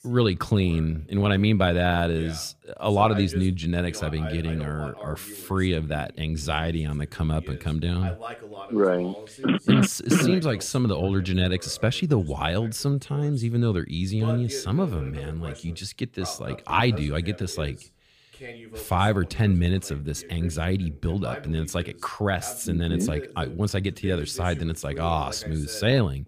really clean and what i mean by that is a lot of these new genetics i've been getting are are free of that anxiety on the come up and come down right it's, it seems like some of the older genetics especially the wild sometimes even though they're easy on you some of them man like you just get this like i do i get this like five or ten minutes of this anxiety buildup and then it's like it crests and mm-hmm. then it's like i once i get to the other side then it's like ah oh, smooth sailing